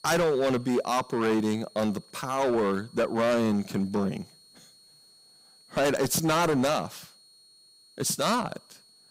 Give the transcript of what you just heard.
I don't want to be operating on the power that Ryan can bring. Right? It's not enough. It's not.